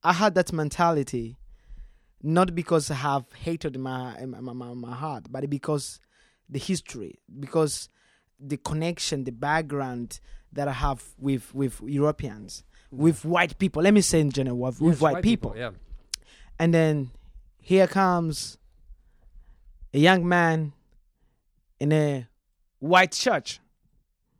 I had that mentality, not because I have hated my my my, my heart, but because the history, because the connection, the background that I have with with Europeans, yeah. with white people. Let me say in general, with yes, white, white people. people yeah. and then. Here comes a young man in a white church,